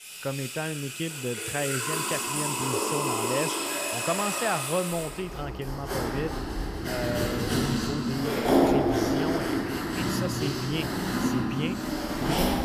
comme étant une équipe de 13e, 4e position dans l'Est, ont commencé à remonter tranquillement pas vite euh, au niveau des euh, prévisions. Et, et, et ça c'est bien, c'est bien, mais